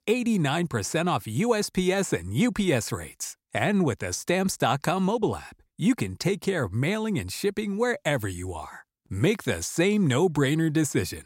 89% off USPS and UPS rates. And with the Stamps.com mobile app, you can take care of mailing and shipping wherever you are. Make the same no brainer decision